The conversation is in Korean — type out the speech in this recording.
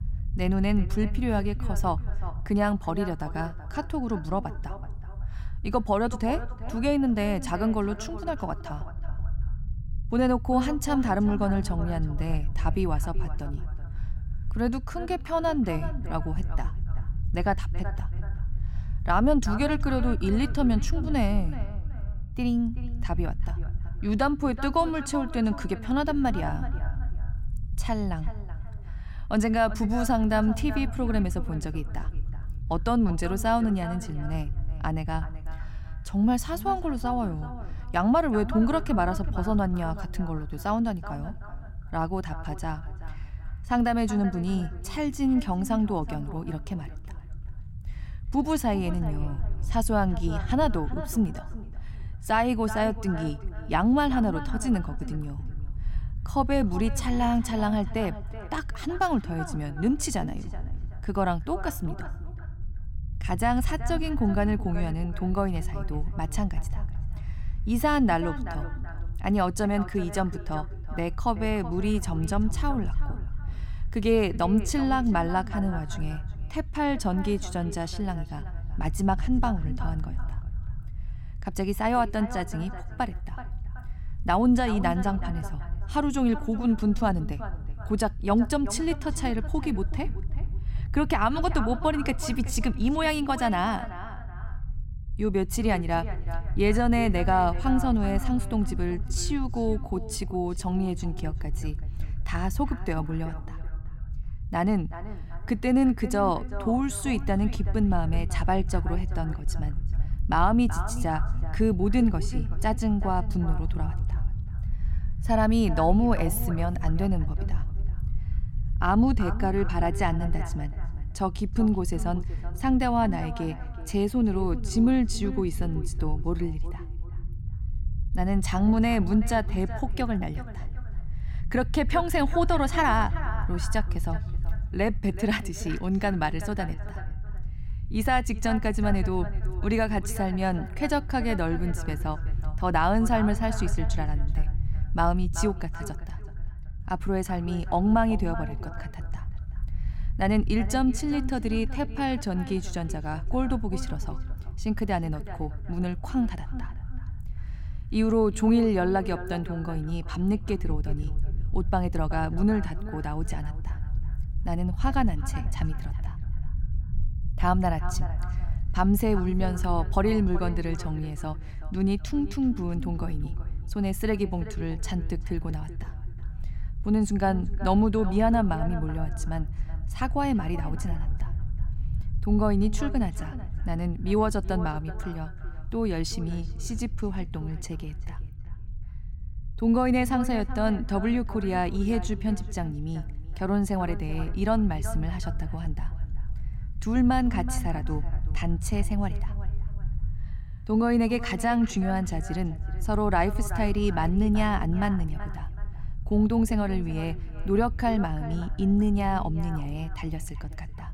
내 눈엔 불필요하게 커서 그냥 버리려다가 카톡으로 물어봤다. 이거 버려도 돼? 두개 있는데 작은 걸로 충분할 것 같아. 보내놓고 한참 다른 물건을 정리하는데 답이 와서 봤더니. 그래도 큰게 편한데라고 했다. 내가 답했다. 라면 두 개를 끓여도 1리터면 충분해. 띠링 답이 왔다. 유단포에 뜨거운 물 채울 때는 그게 편하단 말이야. 찰랑. 언젠가 부부 상담 tv 프로그램에서 본 적이 있다. 어떤 문제로 싸우느냐는 질문에 아내가 정말 사소한 걸로 싸워요. 양말을 왜 동그랗게 말아서 벗어났냐 같은 걸로도 싸운다니까요. 라고 답하자. 상담해주는 분이 찰진 경상도 어경으로 이렇게 말했다. 부부 사이에는요, 사소한 기 하나도 없습니다. 쌓이고 쌓였던 기, 양말 하나로 터지는 거거든요. 컵에 물이 찰랑찰랑 할 때, 딱한 방울 더해지면 넘치잖아요. 그거랑 똑같습니다. 가장 사적인 공간을 공유하는 동거인의 사이도 마찬가지다. 이사한 날로부터, 아니 어쩌면 그 이전부터, 내 컵에 물이 점점 차올랐고, 그게 넘칠락 말락하는 와중에 태팔 전기 주전자 신랑이가 마지막 한 방울을 더한 거였다. 갑자기 쌓여왔던 짜증이 폭발했다. 나 혼자 이 난장판에서 하루 종일 고군분투하는데 고작 0.7리터 차이를 포기 못해? 그렇게 아무것도 못 버리니까 집이 지금 이 모양인 거잖아. 요 며칠이 아니라 예전에 내가 황선우의 상수동 집을 치우고 고치고 정리해준 기억까지 다 소급되어 몰려왔다. 나는 그때는 그저 도울 수 있다는 기쁜 마음에 자발적으로 했던 거지만 마음이 지치자 그 모든 것이 짜증과 분노로 돌아왔다. 사람이 너무 애쓰면 안 되는 법이다. 아무 대가를 바라지 않는다지만 저 깊은 곳에선 상대와 나에게 제 손으로 짐을 지우고 있었는지도 모를 일이다. 나는 장문의 문자 대폭격을 날렸다. 그렇게 평생 호도로 살아로 시작해서 랩 베틀하듯이 온갖 말을 쏟아냈다. 이사 직전까지만 해도 우리가 같이 살면 쾌적하게 넓은 집에서 더 나은 삶을 살수 있을 줄 알았는데 마음이 지옥 같아졌다. 앞으로의 삶이 엉망이 되어버릴 것 같았다. 나는 1.7리터들이 태팔 전기 주전자가 꼴도 보기 싫어서 싱크대 안에 넣고 문을 쾅 닫았다. 이후로 종일 연락이 없던 동거인이 밤늦게 들어오더니 옷방에 들어가 문을 닫고 나오지 않았다. 나는 화가 난채 잠이 들었다. 다음 날 아침 밤새 울면서 버릴 물건들을 정리해서 눈이 퉁퉁 부은 동거인이 손에 쓰레기 봉투를 잔뜩 들고 나왔다. 보는 순간 너무도 미안한 마음이 몰려왔지만 사과의 말이 나오진 않았다. 동거인이 출근하자 나는 미워졌던 마음이 풀려 또 열심히 시지프 활동을 재개했다. 동거인의 상사였던 W코리아 이해주 편 집장님이. 결혼 생활에 대해 이런 말씀을 하셨다고 한다. 둘만 같이 살아도 단체 생활이다. 동거인에게 가장 중요한 자질은 서로 라이프 스타일이 맞느냐 안 맞느냐보다 공동 생활을 위해 노력할 마음이 있느냐 없느냐에 달렸을 것 같다.